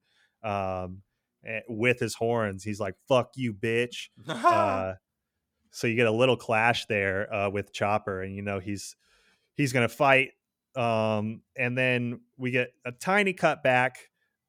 um, with his horns he's like fuck you bitch uh, so you get a little clash there uh, with chopper and you know he's he's going to fight um, and then we get a tiny cut back